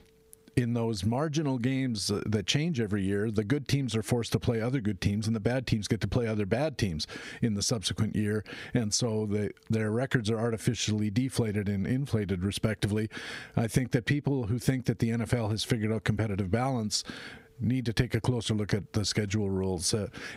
in those marginal games that change every year, the good teams are forced to play other good teams and the bad teams get to play other bad teams in the subsequent year. and so they, their records are artificially deflated and inflated, respectively. i think that people who think that the nfl has figured out competitive balance need to take a closer look at the schedule rules. Uh,